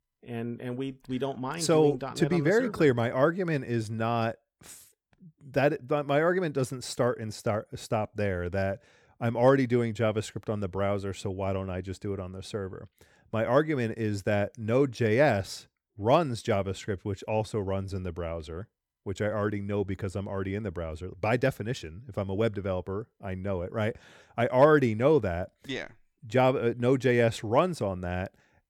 and and we we don't mind. So, .NET to be on the very server. clear, my argument is not that but my argument doesn't start and start stop there that I'm already doing JavaScript on the browser so why don't I just do it on the server my argument is that node.js runs JavaScript which also runs in the browser which I already know because I'm already in the browser by definition if I'm a web developer I know it right I already know that yeah Java uh, node.js runs on that